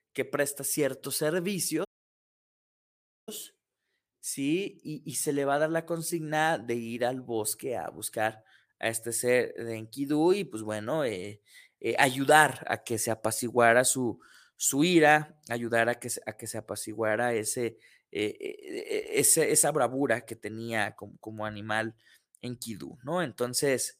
que presta ciertos servicios. Sí, y, y se le va a dar la consigna de ir al bosque a buscar a este ser de Enkidu y, pues bueno, eh, eh, ayudar a que se apaciguara su, su ira, ayudar a que, a que se apaciguara ese, eh, ese, esa bravura que tenía como, como animal Enkidu. ¿no? Entonces,